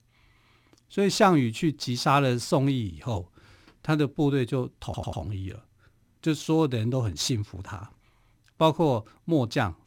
。所以项羽去击杀了宋义以后，他的部队就统一了，就所有的人都很信服他，包括末将